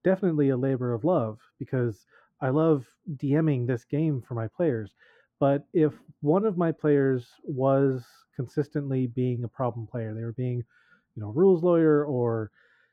definitely a labor of love because I love DMing this game for my players. But if one of my players was consistently being a problem player, they were being, you know, rules lawyer or